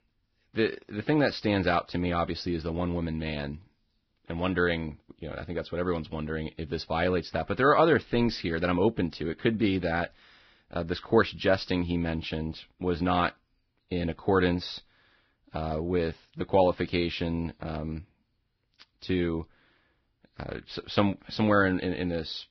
the, the thing that stands out to me obviously is the one woman man and wondering you know I think that's what everyone's wondering if this violates that but there are other things here that I'm open to it could be that uh, this coarse jesting he mentioned was not in accordance uh, with the qualification um, to uh, some somewhere in in, in this